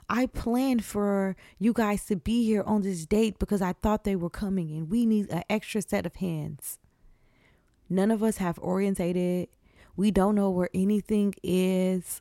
I planned for you guys to be here on this date because I thought they were coming and we need an extra set of hands. None of us have orientated. We don't know where anything is.